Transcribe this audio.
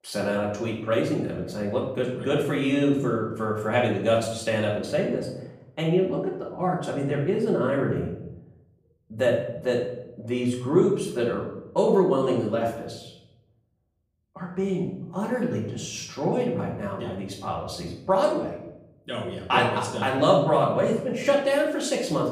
sent out a tweet praising them and saying, look, good good for you for for for having the guts to stand up and say this. And you look at the arts. I mean, there is an irony that that these groups that are Overwhelmingly leftists are being utterly destroyed right now by these policies. Broadway. Oh yeah. Broadway's done. I I love Broadway. It's been shut down for six months.